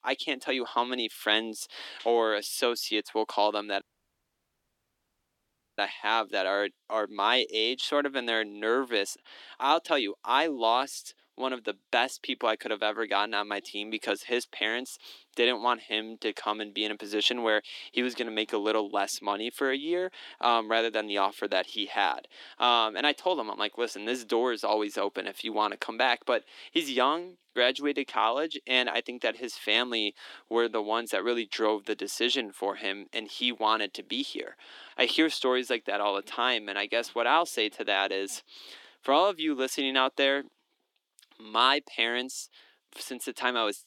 i can't tell you how many friends or associates we'll call them that i have that are, are my age sort of and they're nervous i'll tell you i lost one of the best people I could have ever gotten on my team because his parents didn't want him to come and be in a position where he was going to make a little less money for a year um, rather than the offer that he had. Um, and I told him, I'm like, listen, this door is always open if you want to come back. But he's young, graduated college, and I think that his family were the ones that really drove the decision for him and he wanted to be here. I hear stories like that all the time. And I guess what I'll say to that is for all of you listening out there, my parents, since the time I was